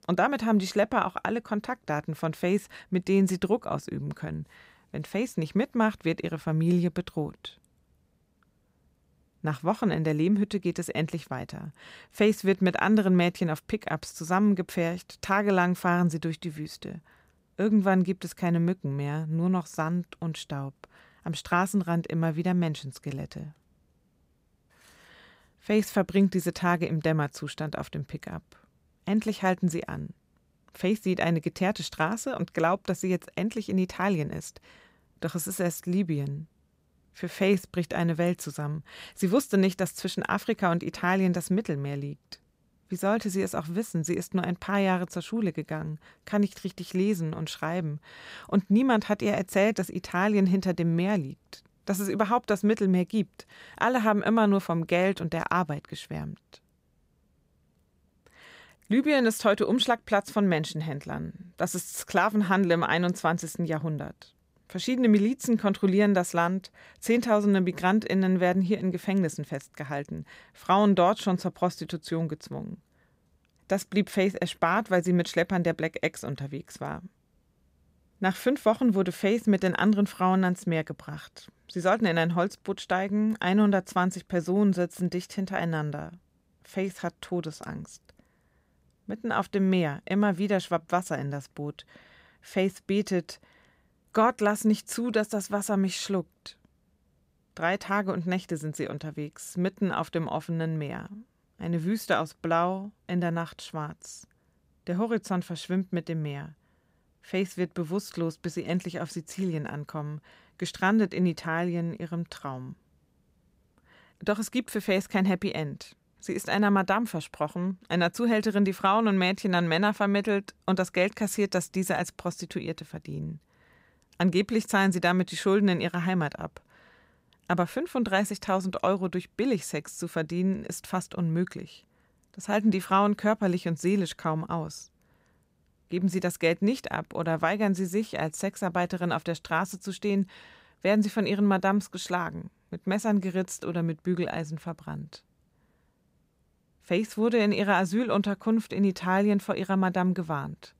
Und damit haben die Schlepper auch alle Kontaktdaten von Faith, mit denen sie Druck ausüben können. Wenn Face nicht mitmacht, wird ihre Familie bedroht. Nach Wochen in der Lehmhütte geht es endlich weiter. Face wird mit anderen Mädchen auf Pickups zusammengepfercht. Tagelang fahren sie durch die Wüste. Irgendwann gibt es keine Mücken mehr, nur noch Sand und Staub. Am Straßenrand immer wieder Menschenskelette. Face verbringt diese Tage im Dämmerzustand auf dem Pickup. Endlich halten sie an. Faith sieht eine geteerte Straße und glaubt, dass sie jetzt endlich in Italien ist. Doch es ist erst Libyen. Für Faith bricht eine Welt zusammen. Sie wusste nicht, dass zwischen Afrika und Italien das Mittelmeer liegt. Wie sollte sie es auch wissen, sie ist nur ein paar Jahre zur Schule gegangen, kann nicht richtig lesen und schreiben. Und niemand hat ihr erzählt, dass Italien hinter dem Meer liegt, dass es überhaupt das Mittelmeer gibt. Alle haben immer nur vom Geld und der Arbeit geschwärmt. Libyen ist heute Umschlagplatz von Menschenhändlern. Das ist Sklavenhandel im 21. Jahrhundert. Verschiedene Milizen kontrollieren das Land, Zehntausende Migrantinnen werden hier in Gefängnissen festgehalten, Frauen dort schon zur Prostitution gezwungen. Das blieb Faith erspart, weil sie mit Schleppern der Black x unterwegs war. Nach fünf Wochen wurde Faith mit den anderen Frauen ans Meer gebracht. Sie sollten in ein Holzboot steigen, 120 Personen sitzen dicht hintereinander. Faith hat Todesangst. Mitten auf dem Meer, immer wieder schwappt Wasser in das Boot. Faith betet: Gott, lass nicht zu, dass das Wasser mich schluckt. Drei Tage und Nächte sind sie unterwegs, mitten auf dem offenen Meer. Eine Wüste aus Blau, in der Nacht schwarz. Der Horizont verschwimmt mit dem Meer. Faith wird bewusstlos, bis sie endlich auf Sizilien ankommen, gestrandet in Italien, ihrem Traum. Doch es gibt für Faith kein Happy End. Sie ist einer Madame versprochen, einer Zuhälterin, die Frauen und Mädchen an Männer vermittelt und das Geld kassiert, das diese als Prostituierte verdienen. Angeblich zahlen sie damit die Schulden in ihrer Heimat ab. Aber 35.000 Euro durch Billigsex zu verdienen, ist fast unmöglich. Das halten die Frauen körperlich und seelisch kaum aus. Geben sie das Geld nicht ab oder weigern sie sich, als Sexarbeiterin auf der Straße zu stehen, werden sie von ihren Madams geschlagen, mit Messern geritzt oder mit Bügeleisen verbrannt. Faith wurde in ihrer Asylunterkunft in Italien vor ihrer Madame gewarnt.